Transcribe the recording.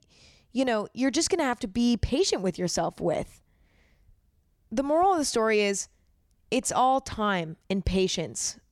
you know, you're just going to have to be patient with yourself with. The moral of the story is it's all time and patience